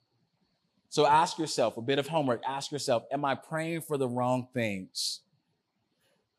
So ask yourself a bit of homework. Ask yourself, am I praying for the wrong things?